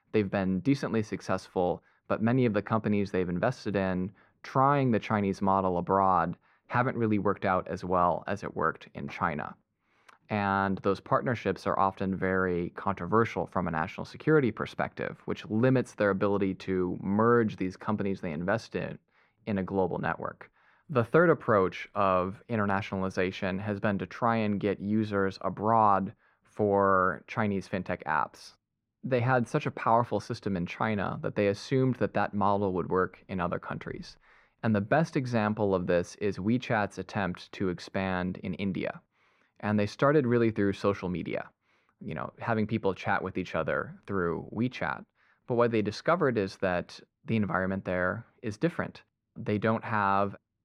they've been decently successful, but many of the companies they've invested in trying the Chinese model abroad haven't really worked out as well as it worked in China. And those partnerships are often very controversial from a national security perspective, which limits their ability to merge these companies they invest in in a global network. The third approach of internationalization has been to try and get users abroad for Chinese fintech apps. They had such a powerful system in China that they assumed that that model would work in other countries. And the best example of this is WeChat's attempt to expand in India. And they started really through social media, you know, having people chat with each other through WeChat. But what they discovered is that the environment there is different. They don't have